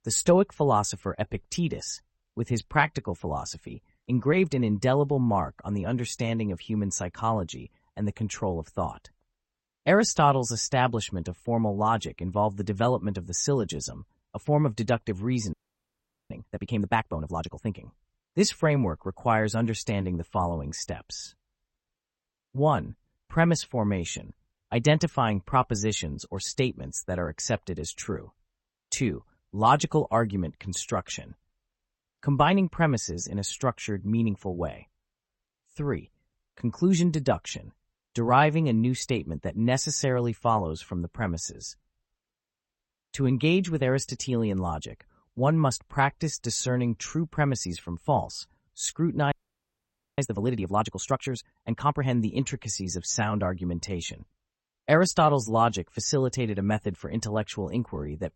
the Stoic philosopher Epictetus, with his practical philosophy, engraved an indelible mark on the understanding of human psychology and the control of thought. Aristotle's establishment of formal logic involved the development of the syllogism. A form of deductive reasoning that became the backbone of logical thinking. This framework requires understanding the following steps 1. Premise formation, identifying propositions or statements that are accepted as true. 2. Logical argument construction, combining premises in a structured, meaningful way. 3. Conclusion deduction, deriving a new statement that necessarily follows from the premises. To engage with Aristotelian logic, one must practice discerning true premises from false, scrutinize the validity of logical structures, and comprehend the intricacies of sound argumentation. Aristotle's logic facilitated a method for intellectual inquiry that